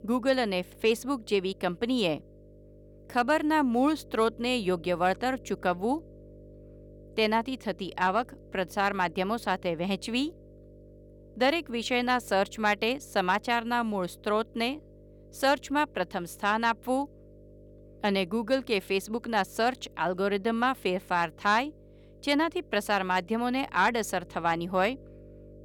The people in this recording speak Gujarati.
ગૂગલ અને ફેસબુક જેવી કંપનીએ ખબરના મૂળ સ્ત્રોતને યોગ્ય વળતર ચૂકવવું તેનાથી થતી આવક પ્રસાર માધ્યમો સાથે વહેંચવી દરેક વિષયના સર્ચ માટે સમાચારના મૂળ સ્ત્રોતને સર્ચમાં પ્રથમ સ્થાન આપવું અને ગૂગલ કે ફેસબુકના સર્ચ આલ્ગોરિધમમાં ફેરફાર થાય જેનાથી પ્રસાર માધ્યમોને આડઅસર થવાની હોય